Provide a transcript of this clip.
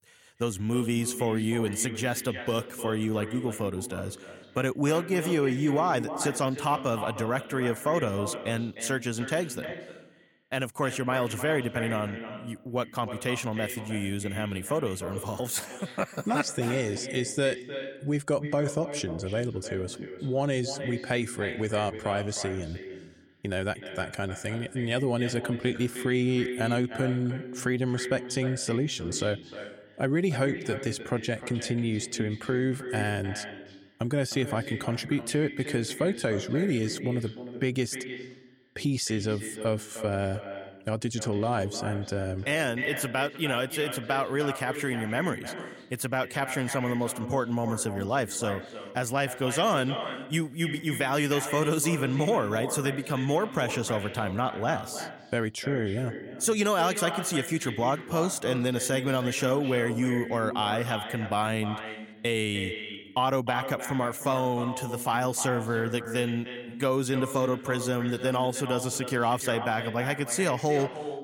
those movies for you and suggest a book for you like google photos does but it will give you a ui that sits on top of a directory of photos and searches and tags them and of course your mileage will vary depending on you, what computational method you use and how many photos are involved nice thing is is that we've got both options available to us one is we pay for it with our privacy and you know, that, that kind of thing. And the other one is a completely free and open, freedom respecting solution. So I really hope that this project continues to improve. And I'm going to see if I can contribute to it because photos really is one of the biggest pieces of, of, uh, our digital lives, and um... and it's about you know it's it's about really capturing your memories. It's about capturing some of the most important moments of your life. So as life goes on, you you you value those photos even more, right? So they become more precious over time, not less. Very true. Yeah. So you know, Alex, I could see a future blog post and then a segment on the show where you or I have combined a. Auto backup from our phone to the file server that then goes into Photo Prism that then also does a secure offsite backup. Like I could see a whole